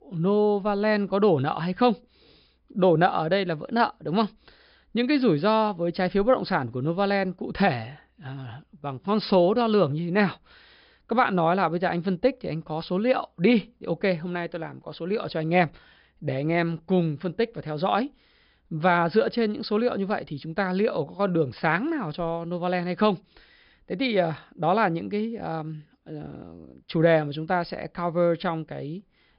Novaland có đổ nợ hay không? Đổ nợ ở đây là vỡ nợ đúng không? Những cái rủi ro với trái phiếu bất động sản của Novaland cụ thể bằng con số đo lường như thế nào? Các bạn nói là bây giờ anh phân tích thì anh có số liệu đi thì Ok hôm nay tôi làm có số liệu cho anh em để anh em cùng phân tích và theo dõi. Và dựa trên những số liệu như vậy thì chúng ta liệu có con đường sáng nào cho Novaland hay không? Thế thì đó là những cái uh, chủ đề mà chúng ta sẽ cover trong cái